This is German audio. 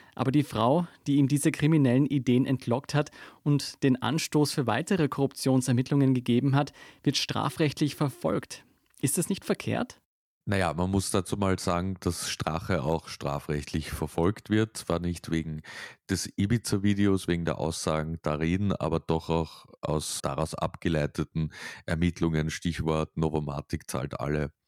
Aber die Frau, die ihm diese kriminellen Ideen entlockt hat und den Anstoß für weitere Korruptionsermittlungen gegeben hat, wird strafrechtlich verfolgt. Ist das nicht verkehrt? Naja, man muss dazu mal sagen, dass Strache auch strafrechtlich verfolgt wird. Zwar nicht wegen des Ibiza-Videos, wegen der Aussagen darin, aber doch auch aus daraus abgeleiteten Ermittlungen. Stichwort Novomatik zahlt alle.